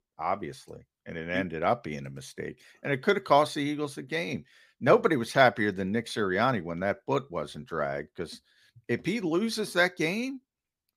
obviously. And it ended up being a mistake. And it could have cost the Eagles the game. Nobody was happier than Nick Sirianni when that foot wasn't dragged. Because if he loses that game,